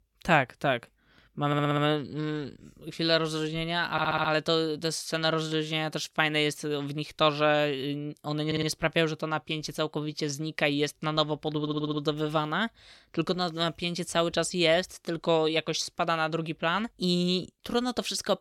tak, tak. Mamy mm, chwilę rozróżnienia, ale ta scena rozróżnienia też fajne jest w nich to, że one nie sprawiają, że to napięcie całkowicie znika i jest na nowo podbudowywane, tylko to napięcie cały czas jest, tylko jakoś spada na drugi plan. I trudno to wszystko